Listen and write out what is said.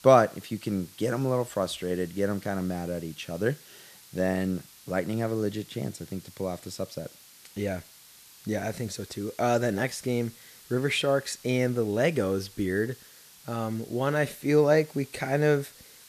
But if you can get them a little frustrated, get them kind of mad at each other, then Lightning have a legit chance, I think, to pull off this upset. Yeah. Yeah, I think so too. Uh, that next game, River Sharks and the Legos beard. Um, one, I feel like we kind of